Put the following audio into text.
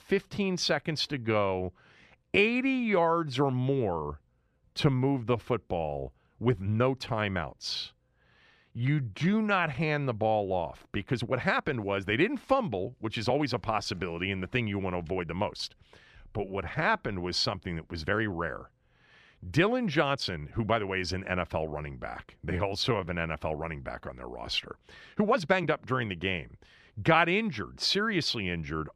15 seconds to go, 80 yards or more to move the football with no timeouts. You do not hand the ball off because what happened was they didn't fumble, which is always a possibility and the thing you want to avoid the most. But what happened was something that was very rare. Dylan Johnson, who, by the way, is an NFL running back, they also have an NFL running back on their roster, who was banged up during the game, got injured, seriously injured,